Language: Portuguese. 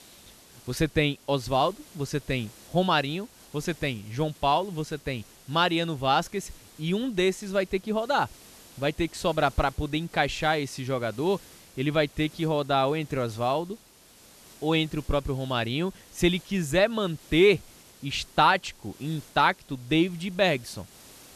você tem Oswaldo, você tem Romarinho, você tem João Paulo, você tem Mariano Vázquez e um desses vai ter que rodar, vai ter que sobrar para poder encaixar esse jogador, ele vai ter que rodar entre Oswaldo, ou entre o próprio Romarinho, se ele quiser manter estático, intacto, David e Bergson.